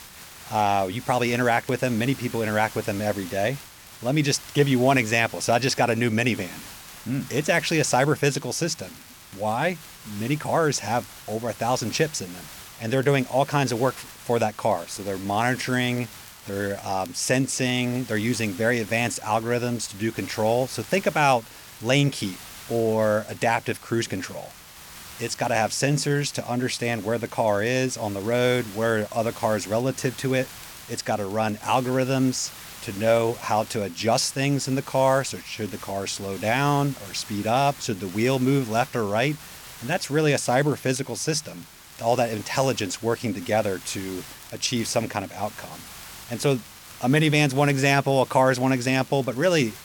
Uh, you probably interact with them. Many people interact with them every day. Let me just give you one example. So, I just got a new minivan. Mm. It's actually a cyber physical system. Why? Many cars have over a thousand chips in them, and they're doing all kinds of work for that car. So, they're monitoring, they're um, sensing, they're using very advanced algorithms to do control. So, think about lane keep or adaptive cruise control. It's got to have sensors to understand where the car is on the road, where are the other cars relative to it. It's got to run algorithms to know how to adjust things in the car. so should the car slow down or speed up, should the wheel move left or right? And that's really a cyber physical system, all that intelligence working together to achieve some kind of outcome. And so a minivan's one example, a car is one example, but really,